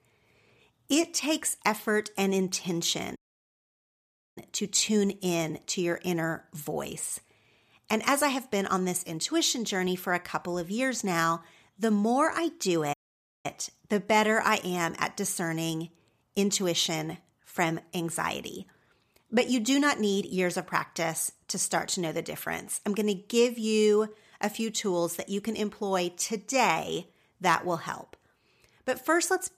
It takes effort and intention to tune in to your inner voice. And as I have been on this intuition journey for a couple of years now, the more I do it, the better I am at discerning intuition from anxiety. But you do not need years of practice to start to know the difference. I'm going to give you a few tools that you can employ today that will help. But first, let's